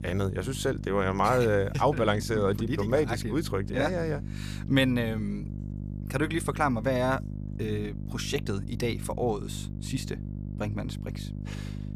andet. Jeg synes selv, det var jo meget øh, afbalanceret og diplomatisk udtrykt. Ja, ja, ja. Men øh, kan du ikke lige forklare mig, hvad er øh, projektet i dag for årets sidste Brinkmanns Brix?